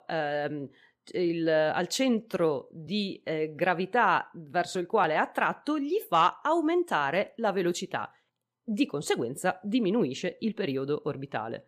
ehm, il, al centro di eh, gravità verso il quale è attratto gli fa aumentare la velocità di conseguenza diminuisce il periodo orbitale